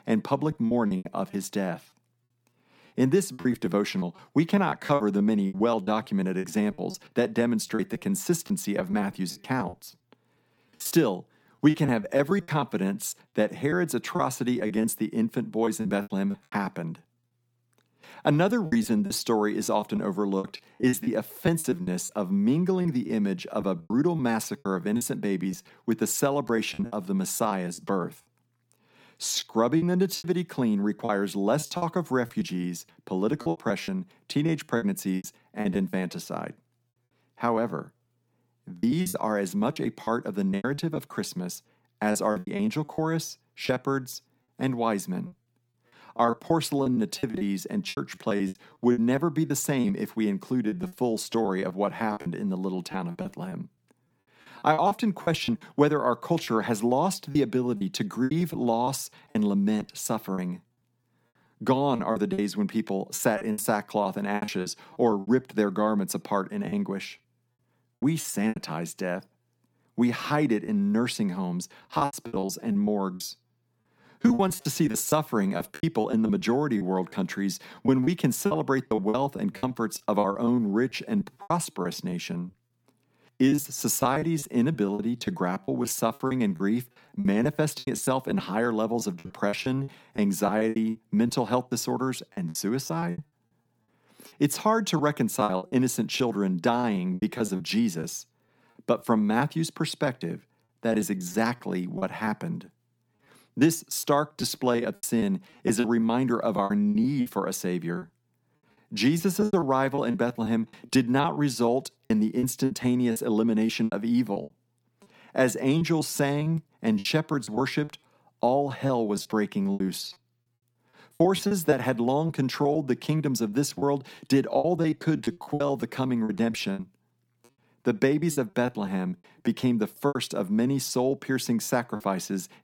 and public mourning of his death. In this brief devotional, we cannot cover the many well documented examples that demonstrate the consistency of Matthew's accounts. Still, we can have every confidence that Herod's atrocity against the infant boys in Bethlehem happened. Another reason this story is often overlooked is the offensiveness of mingling the image of a brutal massacre of innocent babies with the celebration of the Messiah's birth. Scrubbing the Nativity clean requires less talk of refugees, political oppression, teenage pregnancies, and infanticide. However, these are as much a part of the narrative of Christmas as are the angel chorus, shepherds, and wise men. Our porcelain nativities and church plays would never be the same if we included the full story of what happened in the little town of Bethlehem. I often question whether our culture has lost the ability to grieve loss and lament suffering. Gone are the days when people sat in sackcloth and ashes or ripped their garments apart in anguish. We sanitize death, we hide it in nursing homes, hospitals, and morgues. Who wants to see the suffering of people in the majority world countries when we can celebrate the wealth and comforts of our own rich and prosperous nation? Is society's inability to grapple with suffering and grief manifesting itself in higher levels of depression, anxiety, mental health disorders, and suicide? It's hard to reconcile innocent children dying because of Jesus, but from Matthew's perspective, that is exactly what happened. This stark display of sin is a reminder of our need for a Savior. Jesus' arrival in Bethlehem did not result in the instantaneous elimination of evil. As angels sang and shepherds worshiped, all hell was breaking loose. Forces that had long controlled the kingdoms of this world did all they could to quell the coming redemption. The babies of Bethlehem became the first of many soul piercing sacrifices